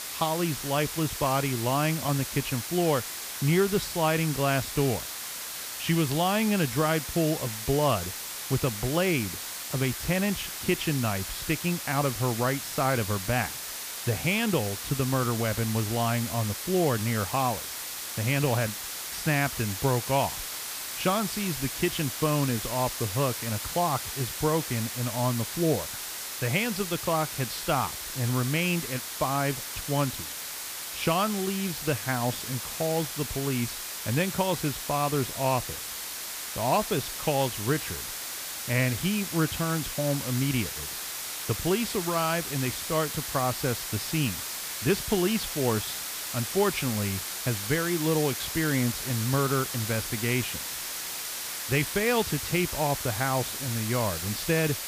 Holly's lifeless body lying on the kitchen floor near the sliding glass door. She was lying in a dried pool of blood with a blade of a 10 inch kitchen knife sticking out of her right side of her back. The handle to the murder weapon was lying on the floor near Holly. The handle had snapped and broke off. Sean sees the kitchen phone is off the hook and a clock is broken and on the floor. The hands of the clock had stopped and remained at 5:20. Sean leaves the house and calls the police and then calls his father's office. The office calls Richard and he returns home immediately. The police arrive and they start to process the scene. This police force unfortunately has very little experience in murder investigations. They fail to tape off the house in the yard. Instead,